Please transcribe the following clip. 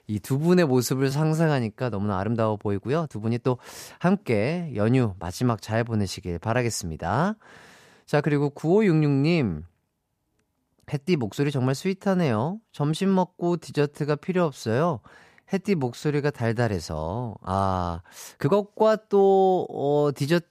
이두 분의 모습을 상상하니까 너무나 아름다워 보이고요두 분이 또 함께 연휴 마지막 잘 보내시길 바라겠습니다. 자, 그리고 9566님, 해띠 목소리 정말 스윗하네요. 점심 먹고 디저트가 필요 없어요. 해띠 목소리가 달달해서, 아, 그것과 또, 어,